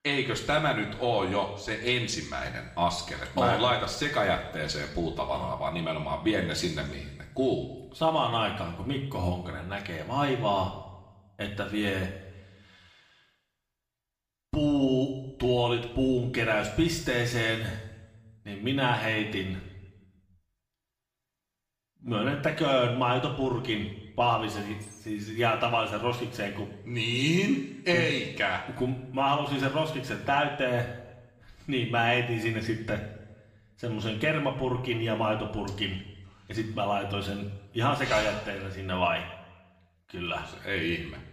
eikös tämä nyt ole jo se ensimmäinen askel? Että mä en laita sekajätteeseen puutavaraa, Oon. vaan nimenomaan vien ne sinne, mihin ne kuuluu. Samaan aikaan, kun Mikko Honkanen näkee vaivaa, että vie puu, tuolit puun keräyspisteeseen, niin minä heitin myönnettäköön maitopurkin pahvisen siis ja tavallisen roskikseen. Kun, niin? Eikä. Kun, kun, mä halusin sen roskiksen täyteen, niin mä heitin sinne sitten semmoisen kermapurkin ja maitopurkin. Ja sitten mä laitoin sen ihan sekajätteenä sinne vai? Kyllä. No se ei ihme.